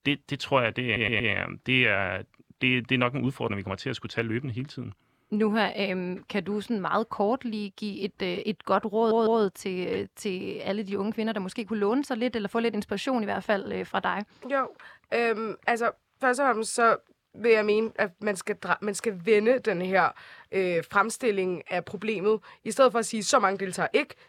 det, det tror jeg, det er det er, det er, det er nok en udfordring, vi kommer til at skulle tage løbende hele tiden. Nu her, øhm, kan du sådan meget kort lige give et, øh, et godt råd til, øh, til alle de unge kvinder, der måske kunne låne sig lidt, eller få lidt inspiration i hvert fald øh, fra dig? Jo, øhm, altså først og fremmest så vil jeg mene, at man skal, dra- man skal vende den her øh, fremstilling af problemet. I stedet for at sige, så mange deltager ikke,